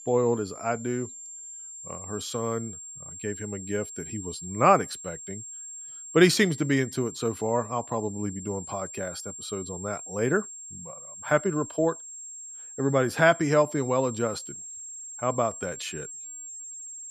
as I do. Uh, her son uh, gave him a gift that he was not expecting, but he seems to be into it so far. I'll probably be doing podcast episodes on that later, but I'm happy to report everybody's happy healthy and well adjusted how about that shit